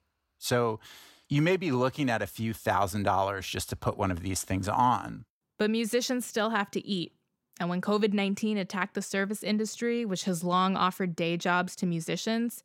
So you may be looking at a few thousand dollars just to put one of these things on but musicians still have to eat and when covid-19 attacked the service industry which has long offered day jobs to musicians